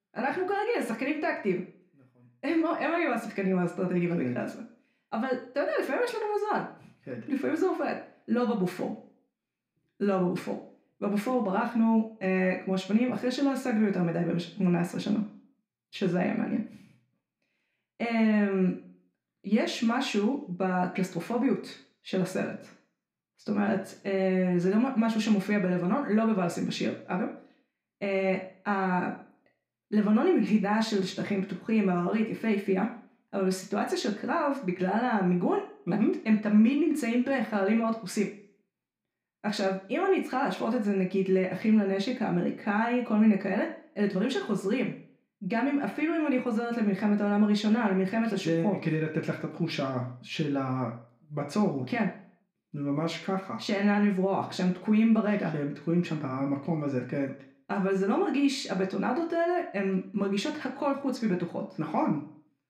אנחנו כרגיל, שחקנים טקטיים. נכון. הם, הם היו השחקנים האסטרטגיים בגלל זה. אבל, אתה יודע, לפעמים יש לנו מזל. כן. לפעמים זה עובד. לא בבופור. לא בבופור. בבופור ברחנו אה, כמו שפנים, אחרי שלא השגנו יותר מדי במשך 18 שנה. שזה היה מעניין. אה, יש משהו בקלסטרופוביות של הסרט. זאת אומרת, אה, זה גם משהו שמופיע בלבנון, לא בוואלסים בשיר, אגב. אה, ה- לבנון היא מבינה של שטחים פתוחים, הרהרית, יפהפיה, אבל בסיטואציה של קרב, בגלל המיגון, mm-hmm. את, הם תמיד נמצאים בחללים מאוד חוסים. עכשיו, אם אני צריכה להשוות את זה, נגיד, לאחים לנשק האמריקאי, כל מיני כאלה, אלה דברים שחוזרים. גם אם, אפילו אם אני חוזרת למלחמת העולם הראשונה, למלחמת השופטות. זה השולחות, כדי לתת לך את התחושה של הבצור. כן. זה ממש ככה. שאין לאן לברוח, שהם תקועים ברגע. שהם תקועים שם במקום הזה, כן. אבל זה לא מרגיש, הבטונדות האלה, הן מרגישות הכל חוץ מבטוחות. נכון.